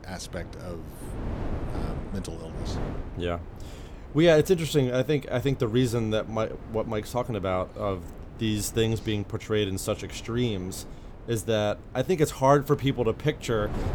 aspect of um, mental illness. Yeah. Well, yeah, it's interesting. I think I think the reason that my, what Mike's talking about of these things being portrayed in such extremes is that I think it's hard for people to picture